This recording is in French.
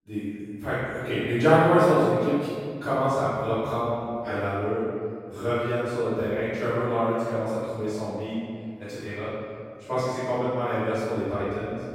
okay. les Jaguars sont une équipe qui commence à reprendre ouais. de l'allure, reviennent sur le terrain. Trevor Lawrence commence à trouver son beat, etc. Je pense que c'est complètement l'inverse pour les Titans.